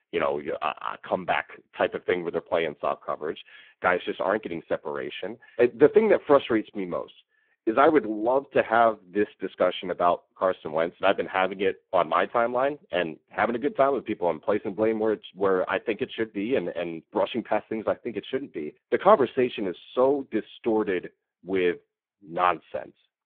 You know, a uh, comeback type of thing where they're playing soft coverage. Guys just aren't getting separation. The thing that frustrates me most is I would love to have this discussion about Carson Wentz, and I've been having it on my timeline and having a good time with people and placing blame where, where I think it should be and, and brushing past things I think it shouldn't be. The conversation is so distorted with nonsense.